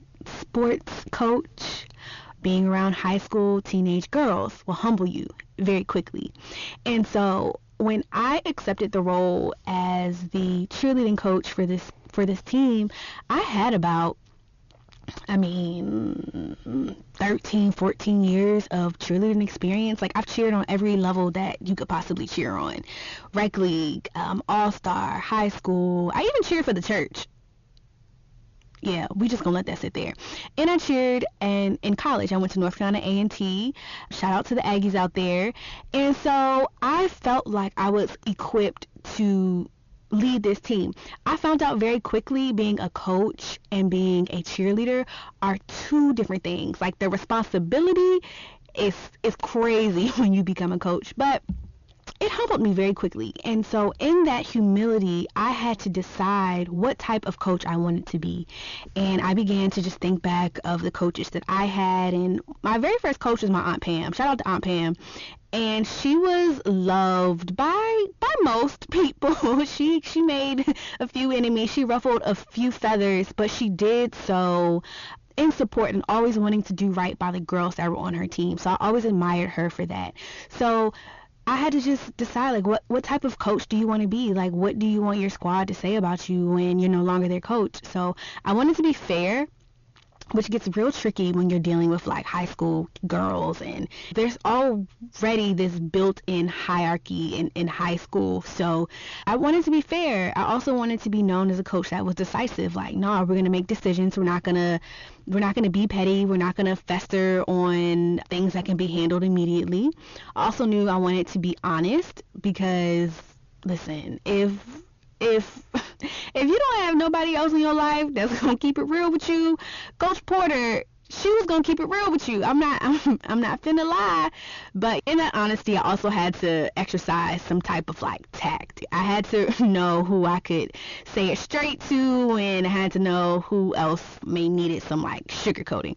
sports coach, being around high school teenage girls will humble you very quickly, and so. When I accepted the role as the cheerleading coach for this for this team, I had about I mean 13, 14 years of cheerleading experience. like I've cheered on every level that you could possibly cheer on. Rec league, um, all- star, high school, I even cheer for the church. Yeah, we just gonna let that sit there. And I cheered and in college. I went to North Carolina A and T. Shout out to the Aggies out there. And so I felt like I was equipped to lead this team. I found out very quickly being a coach and being a cheerleader are two different things. Like the responsibility is is crazy when you become a coach. But It humbled me very quickly and so in that humility I had to decide what type of coach I wanted to be. And I began to just think back of the coaches that I had and my very first coach was my Aunt Pam. Shout out to Aunt Pam. And she was loved by by most people. She she made a few enemies. She ruffled a few feathers, but she did so in support and always wanting to do right by the girls that were on her team. So I always admired her for that. So I had to just decide like what what type of coach do you want to be like what do you want your squad to say about you when you're no longer their coach so I wanted to be fair which gets real tricky when you're dealing with like high school girls, and there's already this built-in hierarchy in, in high school. So, I wanted to be fair. I also wanted to be known as a coach that was decisive. Like, no, nah, we're gonna make decisions. We're not gonna, we're not gonna be petty. We're not gonna fester on things that can be handled immediately. I also knew I wanted to be honest because listen, if if. if you don't have nobody else in your life that's gonna keep it real with you coach porter she was gonna keep it real with you i'm not I'm, I'm not finna lie but in that honesty i also had to exercise some type of like tact i had to know who i could say it straight to and i had to know who else may need some like sugar